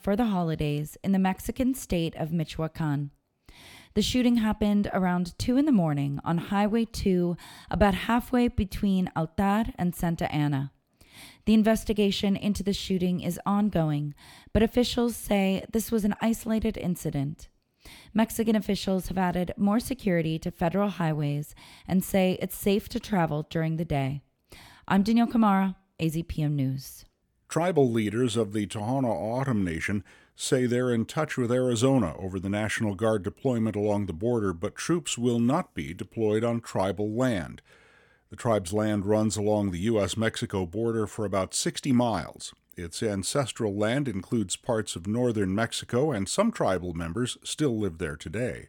for the holidays in the Mexican state of Michoacan. The shooting happened around 2 in the morning on Highway 2, about halfway between Altar and Santa Ana. The investigation into the shooting is ongoing, but officials say this was an isolated incident. Mexican officials have added more security to federal highways and say it's safe to travel during the day. I'm Daniel Camara, AZPM News. Tribal leaders of the Tohono Autumn Nation say they're in touch with Arizona over the National Guard deployment along the border, but troops will not be deployed on tribal land. The tribe's land runs along the U.S. Mexico border for about 60 miles. Its ancestral land includes parts of northern Mexico, and some tribal members still live there today.